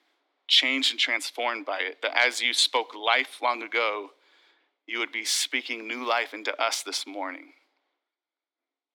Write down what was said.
changed and transformed by it that as you spoke life long ago you would be speaking new life into us this morning